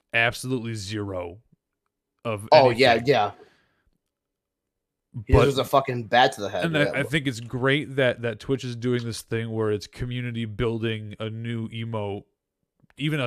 absolutely zero of oh anything. yeah yeah but there's a fucking bat to the head. And yeah, I, I think it's great that, that Twitch is doing this thing where it's community building a new emote, even a